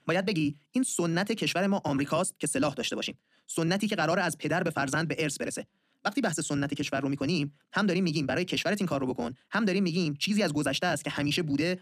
باید بگی این سنت کشور ما آمریکاست که سلاح داشته باشیم سنتی که قرار از پدر به فرزند به ارث برسه وقتی بحث سنت کشور رو میکنیم هم داریم میگیم برای کشورت این کار رو بکن هم داریم میگیم چیزی از گذشته است که همیشه بوده